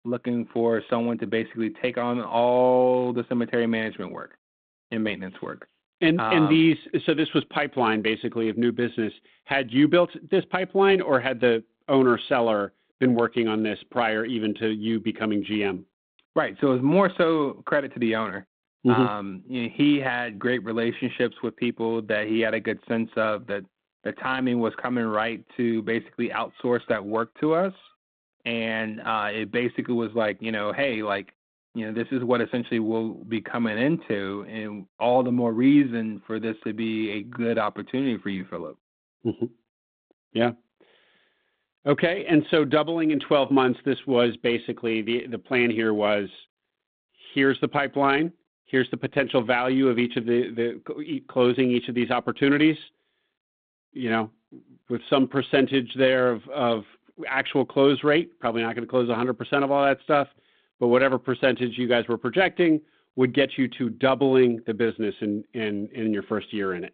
looking for someone to basically take on all the cemetery management work and maintenance work. And and these so this was pipeline basically of new business. Had you built this pipeline, or had the owner seller been working on this prior, even to you becoming GM? Right. So it was more so credit to the owner. Mm-hmm. Um, you know, he had great relationships with people that he had a good sense of that the timing was coming right to basically outsource that work to us, and uh, it basically was like you know hey like you know this is what essentially we'll be coming into and all the more reason for this to be a good opportunity for you philip mm-hmm. yeah okay and so doubling in 12 months this was basically the, the plan here was here's the pipeline here's the potential value of each of the the e- closing each of these opportunities you know with some percentage there of, of actual close rate probably not going to close 100% of all that stuff but whatever percentage you guys were projecting would get you to doubling the business in in in your first year in it